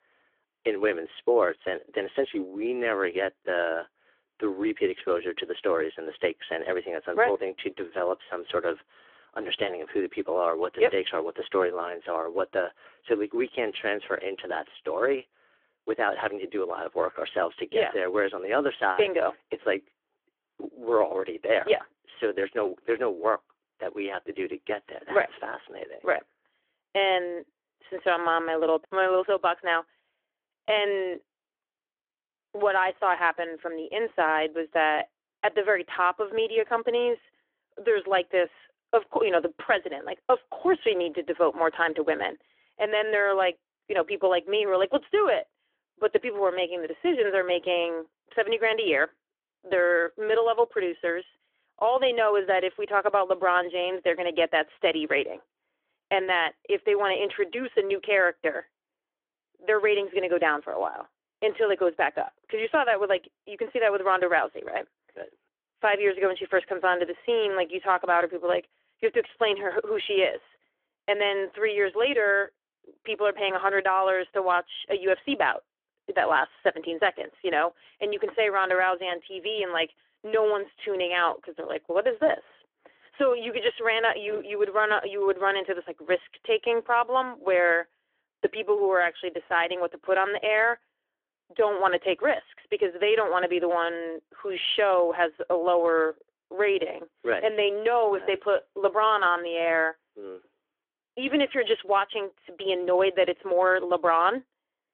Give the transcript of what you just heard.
in women's sports, and then essentially we never get the, the repeat exposure to the stories and the stakes and everything that's unfolding right. to develop some sort of understanding of who the people are, what the yep. stakes are, what the storylines are, what the, so like we can't transfer into that story without having to do a lot of work ourselves to get yeah. there. Whereas on the other side, Bingo. it's like, we're already there. Yeah. So there's no, there's no work that we have to do to get there. That's right. fascinating. Right. And since I'm on my little, my little soapbox now, and what I saw happen from the inside was that at the very top of media companies, there's like this, of course, you know, the president, like, of course we need to devote more time to women. And then there are like, you know, people like me who are like, let's do it but the people who are making the decisions are making 70 grand a year they're middle level producers all they know is that if we talk about lebron james they're going to get that steady rating and that if they want to introduce a new character their rating's going to go down for a while until it goes back up because you saw that with like you can see that with ronda rousey right? right five years ago when she first comes onto the scene like you talk about her people are like you have to explain her who she is and then three years later people are paying $100 to watch a ufc bout that lasts 17 seconds you know and you can say ronda rousey on tv and like no one's tuning out because they're like well, what is this so you could just run you mm. you would run a, you would run into this like risk taking problem where the people who are actually deciding what to put on the air don't want to take risks because they don't want to be the one whose show has a lower rating right and they know if they put lebron on the air mm. even if you're just watching to be annoyed that it's more lebron